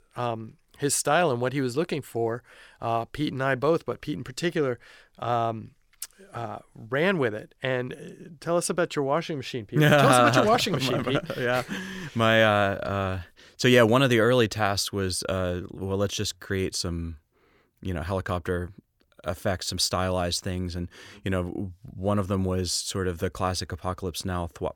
um, his style and what he was looking for, uh, Pete and I both, but Pete in particular, um, uh, ran with it. And uh, tell us about your washing machine, Pete. tell us about your washing machine, my, Pete. My, my, yeah, my uh, uh, so yeah, one of the early tasks was uh, well, let's just create some, you know, helicopter effects, some stylized things. And, you know, one of them was sort of the classic Apocalypse Now